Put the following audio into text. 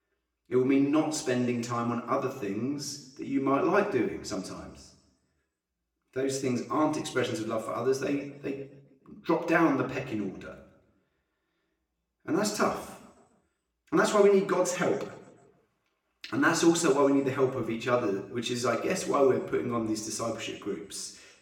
It will mean not spending time on other things that you might like doing sometimes. Those things aren't expressions of love for others, they, they drop down the pecking order. And that's tough. And that's why we need God's help. And that's also why we need the help of each other, which is, I guess, why we're putting on these discipleship groups